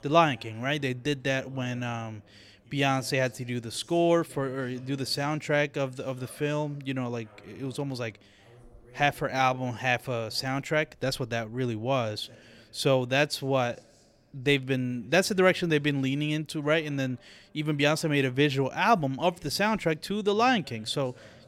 The Lion King, right? They did that when um, Beyonce had to do the score for or do the soundtrack of the, of the film. You know, like it was almost like. Half her album, half a soundtrack. That's what that really was. So that's what they've been, that's the direction they've been leaning into, right? And then even Beyonce made a visual album of the soundtrack to The Lion King. So,